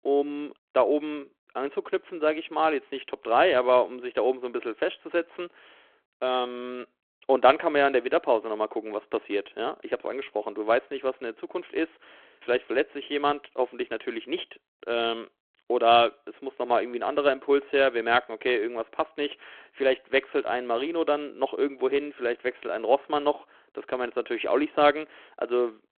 um da oben anzuknüpfen, sage ich mal, jetzt nicht Top 3, aber um sich da oben so ein bisschen festzusetzen. Ähm, und dann kann man ja in der Winterpause noch mal gucken, was passiert, ja? Ich habe es angesprochen, du weißt nicht, was in der Zukunft ist. Vielleicht verletzt sich jemand, hoffentlich natürlich nicht. Ähm, oder es muss nochmal irgendwie ein anderer Impuls her. Wir merken, okay, irgendwas passt nicht. Vielleicht wechselt ein Marino dann noch irgendwo hin. Vielleicht wechselt ein Rossmann noch. Das kann man jetzt natürlich auch nicht sagen. Also